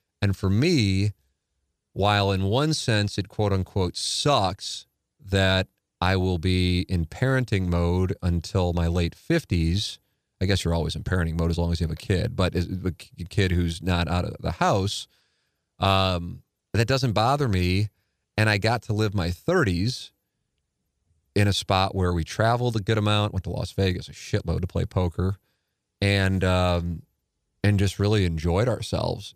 And for me, while in one sense it quote unquote sucks that I will be in parenting mode until my late 50s, I guess you're always in parenting mode as long as you have a kid, but as a kid who's not out of the house, um, that doesn't bother me. And I got to live my 30s in a spot where we traveled a good amount, went to Las Vegas, a shitload to play poker. And, um, and just really enjoyed ourselves,